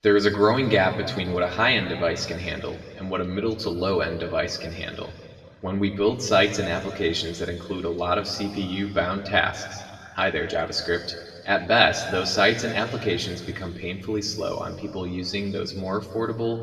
There is a growing gap between what a high end device can handle and what a middle to low end device can handle. When we build sites and applications that include a lot of CPU bound tasks, hi there, JavaScript, at best, those sites and applications become painfully slow on people using those more affordable,